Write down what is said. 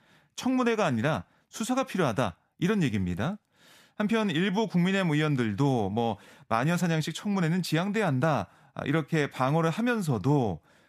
청문회가 아니라 수사가 필요하다 이런 얘기입니다. 한편 일부 국민의 힘 의원들도 뭐 마녀사냥식 청문회는 지양돼야 한다 이렇게 방어를 하면서도